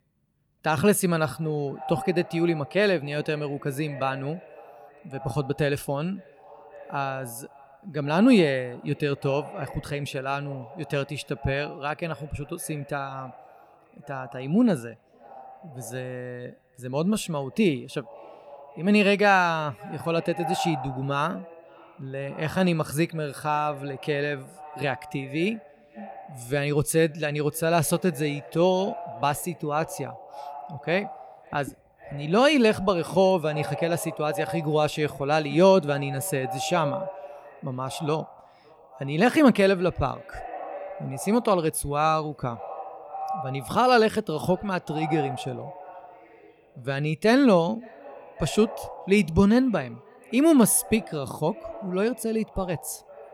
תכלס אם אנחנו תוך כדי טיול עם הכלב נהיה יותר מרוכזים בנו ופחות בטלפון אז גם לנו יהיה יותר טוב, האיכות חיים שלנו יותר תשתפר רק כי אנחנו פשוט עושים את האימון הזה וזה מאוד משמעותי עכשיו אם אני רגע יכול לתת איזושהי דוגמה לאיך אני מחזיק מרחב לכלב ריאקטיבי ואני רוצה, רוצה לעשות את זה איתו בסיטואציה אוקיי? Okay? אז אני לא אלך ברחוב ואני אחכה לסיטואציה הכי גרועה שיכולה להיות ואני אנסה את זה שמה. ממש לא. אני אלך עם הכלב לפארק ואני אשים אותו על רצועה ארוכה ואני אבחר ללכת רחוק מהטריגרים שלו ואני אתן לו פשוט להתבונן בהם. אם הוא מספיק רחוק, הוא לא ירצה להתפרץ.